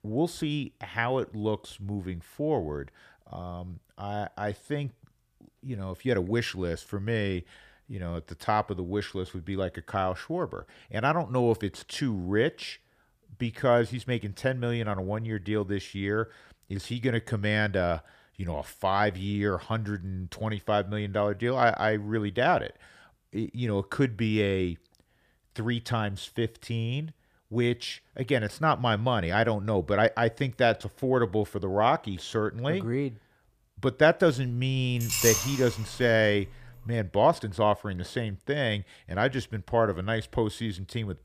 We'll see how it looks moving forward. Um, I, I think, you know, if you had a wish list for me, you know at the top of the wish list would be like a Kyle Schwarber and i don't know if it's too rich because he's making 10 million on a one year deal this year is he going to command a you know a 5 year 125 million dollar deal I, I really doubt it. it you know it could be a 3 times 15 which again it's not my money i don't know but i i think that's affordable for the Rockies certainly agreed but that doesn't mean that he doesn't say Man, Boston's offering the same thing, and I've just been part of a nice postseason team with